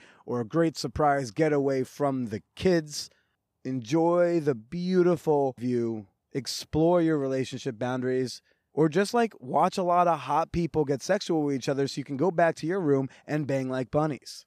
or a great surprise getaway from the kids. Enjoy the beautiful view. Explore your relationship boundaries. Or just like watch a lot of hot people get sexual with each other so you can go back to your room and bang like bunnies.